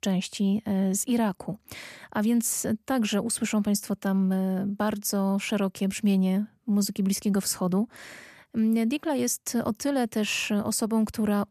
części z Iraku, a więc także usłyszą Państwo tam bardzo szerokie brzmienie muzyki Bliskiego Wschodu. Dikla jest o tyle też osobą, która